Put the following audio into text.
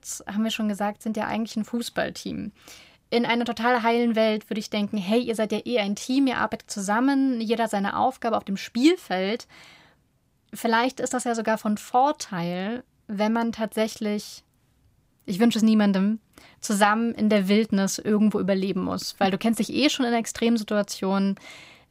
haben wir schon gesagt, sind ja eigentlich ein Fußballteam. In einer total heilen Welt würde ich denken: hey, ihr seid ja eh ein Team, ihr arbeitet zusammen, jeder seine Aufgabe auf dem Spielfeld. Vielleicht ist das ja sogar von Vorteil, wenn man tatsächlich, ich wünsche es niemandem, zusammen in der Wildnis irgendwo überleben muss, weil du kennst dich eh schon in Extremsituationen.